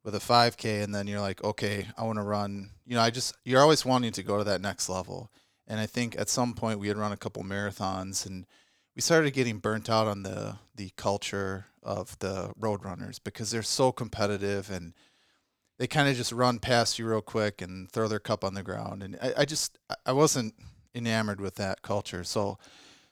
with a 5k and then you're like okay i want to run you know i just you're always wanting to go to that next level and i think at some point we had run a couple of marathons and we started getting burnt out on the the culture of the road runners because they're so competitive and they kind of just run past you real quick and throw their cup on the ground and I, I just I wasn't enamored with that culture. So